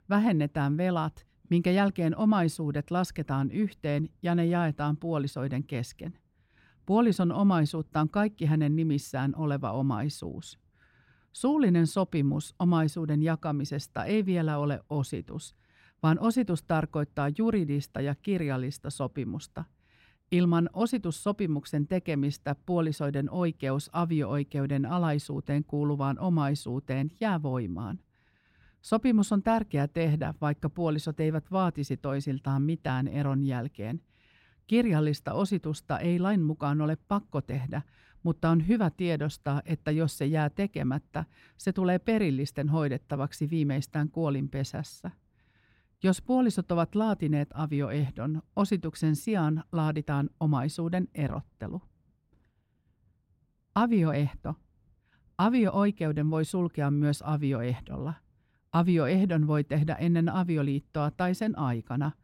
vähennetään velat, minkä jälkeen omaisuudet lasketaan yhteen ja ne jaetaan puolisoiden kesken. Puolison omaisuutta on kaikki hänen nimissään oleva omaisuus. Suullinen sopimus omaisuuden jakamisesta ei vielä ole ositus, vaan ositus tarkoittaa juridista ja kirjallista sopimusta. Ilman ositussopimuksen tekemistä puolisoiden oikeus aviooikeuden alaisuuteen kuuluvaan omaisuuteen jää voimaan. Sopimus on tärkeää tehdä, vaikka puolisot eivät vaatisi toisiltaan mitään eron jälkeen. Kirjallista ositusta ei lain mukaan ole pakko tehdä, mutta on hyvä tiedostaa, että jos se jää tekemättä, se tulee perillisten hoidettavaksi viimeistään kuolinpesässä. Jos puolisot ovat laatineet avioehdon, osituksen sijaan laaditaan omaisuuden erottelu. Avioehto. Aviooikeuden voi sulkea myös avioehdolla. Avioehdon voi tehdä ennen avioliittoa tai sen aikana.